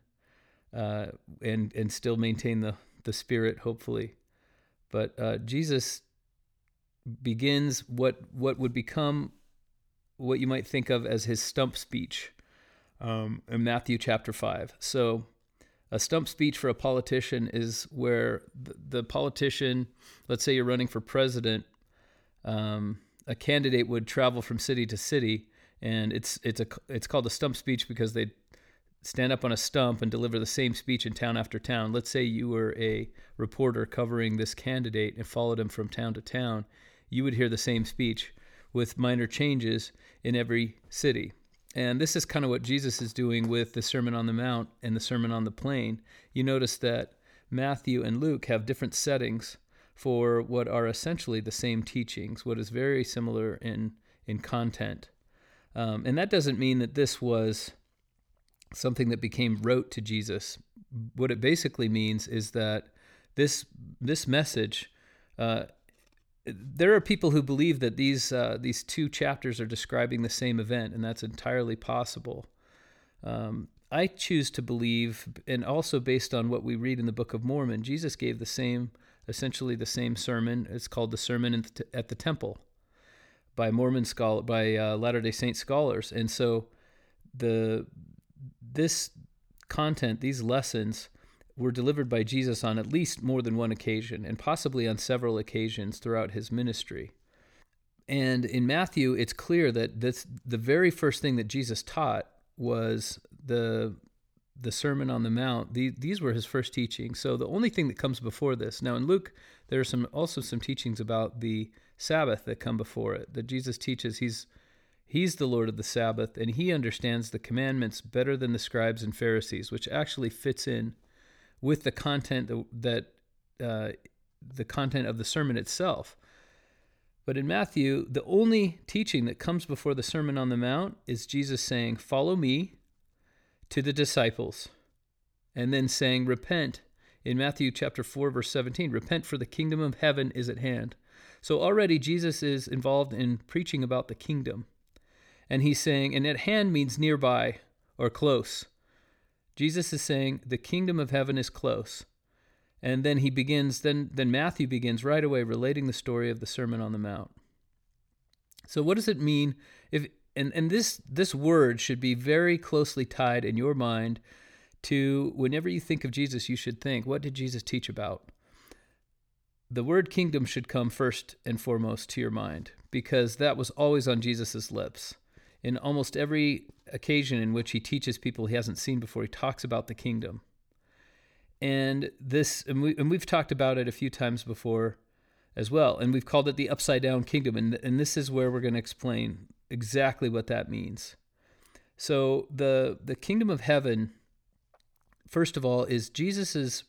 Uh, and and still maintain the the spirit, hopefully, but uh, Jesus begins what what would become what you might think of as his stump speech um, in Matthew chapter five. So, a stump speech for a politician is where the, the politician, let's say you're running for president, um, a candidate would travel from city to city, and it's it's a it's called a stump speech because they. Stand up on a stump and deliver the same speech in town after town, let's say you were a reporter covering this candidate and followed him from town to town. You would hear the same speech with minor changes in every city and this is kind of what Jesus is doing with the Sermon on the Mount and the Sermon on the plain. You notice that Matthew and Luke have different settings for what are essentially the same teachings, what is very similar in in content um, and that doesn't mean that this was. Something that became wrote to Jesus. What it basically means is that this this message. Uh, there are people who believe that these uh, these two chapters are describing the same event, and that's entirely possible. Um, I choose to believe, and also based on what we read in the Book of Mormon, Jesus gave the same essentially the same sermon. It's called the Sermon at the Temple by Mormon scholar by uh, Latter Day Saint scholars, and so the this content, these lessons, were delivered by Jesus on at least more than one occasion and possibly on several occasions throughout his ministry. And in Matthew it's clear that this the very first thing that Jesus taught was the the Sermon on the Mount. These, these were his first teachings. So the only thing that comes before this, now in Luke there are some also some teachings about the Sabbath that come before it that Jesus teaches he's he's the lord of the sabbath and he understands the commandments better than the scribes and pharisees which actually fits in with the content, that, uh, the content of the sermon itself but in matthew the only teaching that comes before the sermon on the mount is jesus saying follow me to the disciples and then saying repent in matthew chapter 4 verse 17 repent for the kingdom of heaven is at hand so already jesus is involved in preaching about the kingdom and he's saying, and at hand means nearby or close. Jesus is saying the kingdom of heaven is close. And then he begins, then then Matthew begins right away relating the story of the Sermon on the Mount. So what does it mean if and, and this this word should be very closely tied in your mind to whenever you think of Jesus, you should think, what did Jesus teach about? The word kingdom should come first and foremost to your mind, because that was always on Jesus' lips. In almost every occasion in which he teaches people he hasn't seen before, he talks about the kingdom, and this, and, we, and we've talked about it a few times before, as well, and we've called it the upside down kingdom, and, and this is where we're going to explain exactly what that means. So the the kingdom of heaven, first of all, is Jesus'